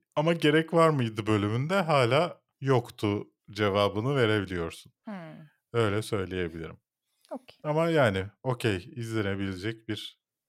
Ama gerek var mıydı bölümünde hala yoktu cevabını verebiliyorsun. Hmm. Öyle söyleyebilirim. Okay. Ama yani okey izlenebilecek bir